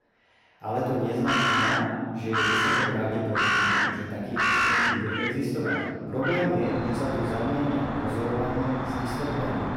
ale to neznamená, že je vysoko pravdepodobné, že taký vesmír bude existovať. Problém je, že sa tu zamieňa pozorovanie s vysvetlením.